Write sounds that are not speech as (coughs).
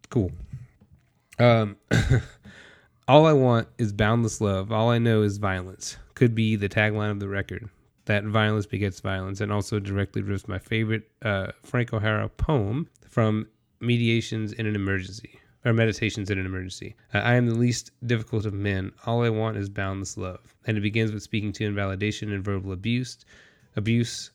Cool. Um. (coughs) All I want is boundless love. All I know is violence. Could be the tagline of the record that violence begets violence. And also directly drifts my favorite uh, Frank O'Hara poem from Mediations in an Emergency or Meditations in an Emergency. Uh, I am the least difficult of men. All I want is boundless love. And it begins with speaking to invalidation and verbal abuse. Abuse,